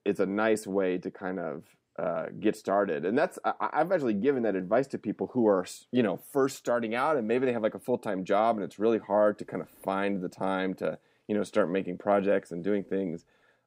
It's a nice way to kind of uh, get started, and that's I, I've actually given that advice to people who are you know first starting out, and maybe they have like a full time job, and it's really hard to kind of find the time to you know start making projects and doing things.